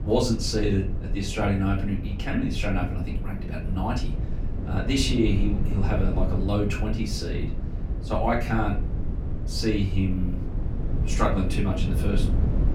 wasn't seeded at the Australian Open. He came to the Australian Open, I think, ranked about ninety. Uh, this year he he'll, he'll have a like a low twenty seed. So I can't see him struggling too much in the first